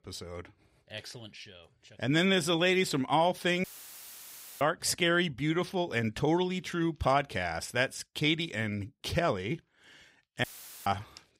excellent show Check and it. then there's the ladies from all things dark scary beautiful and totally true podcast that's katie and kelly and uh,